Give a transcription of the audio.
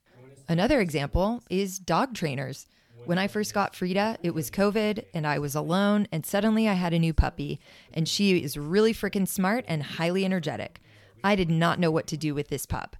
Another example is dog trainers. When I first got Frida, it was COVID and I was alone, and suddenly I had a new puppy, and she is really freaking smart and highly energetic. I did not know what to do with this pup.